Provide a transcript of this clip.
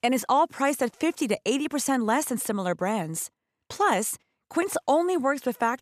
And is all priced at 50 to 80% less than similar brands. Plus, Quince only works with